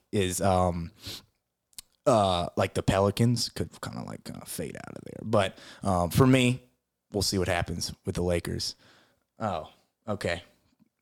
is, um, uh, like the Pelicans could kind of like uh, fade out of there, but, um, for me, we'll see what happens with the Lakers. Oh, okay,